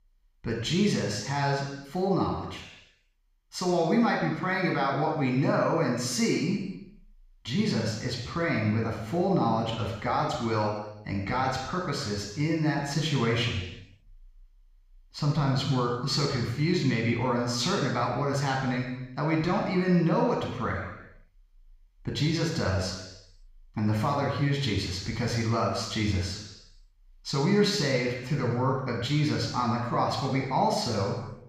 but jesus has full knowledge so while we might be praying about what we know and see jesus is praying with a full knowledge of god's will and god's purposes in that situation Sometimes we're so confused, maybe, or uncertain about what is happening that we don't even know what to pray. But Jesus does, and the Father hears Jesus because he loves Jesus. So we are saved through the work of Jesus on the cross, but we also